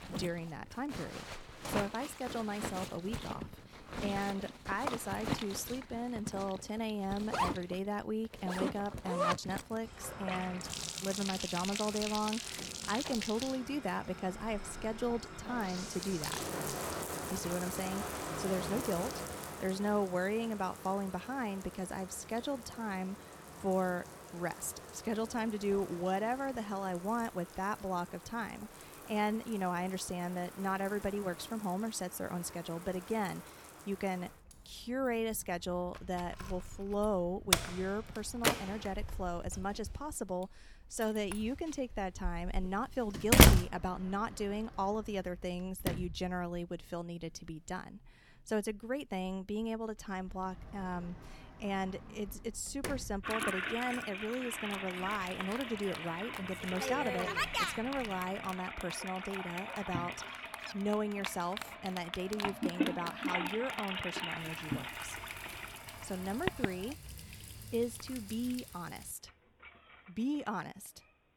during that time period. So, if I schedule myself a week off and I decide to sleep in until 10 a.m. every day that week and wake up and watch Netflix and live in my pajamas all day long, I can totally do that because I have scheduled time to do that. You see what I'm saying? So, there's no guilt, there's no worrying about falling behind because I've scheduled time for rest schedule time to do whatever the hell i want with that block of time and you know i understand that not everybody works from home or sets their own schedule but again you can Curate a schedule that will flow with your personal energetic flow as much as possible, so that you can take that time and not feel guilty about not doing all of the other things that you generally would feel needed to be done. So it's a great thing being able to time block, um, and it's it's super simple. But again, it really is going to rely, in order to do it right and get the most out of it, it's going to rely on that personal data about. Knowing yourself and that data you've gained about how your own personal energy works. So, number three is to be honest. Be honest.